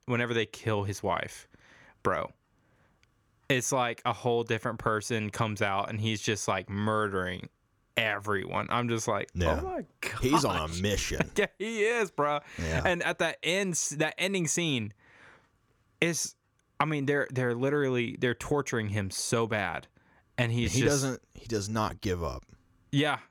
whenever they kill his wife, bro, it's like a whole different person comes out and he's just like murdering everyone. I'm just like, yeah. oh my god, he's on a mission. yeah, he is, bro. Yeah. And at the end, that ending scene is, I mean, they're they're literally they're torturing him so bad, and he's and he just, doesn't he does not give up. Yeah,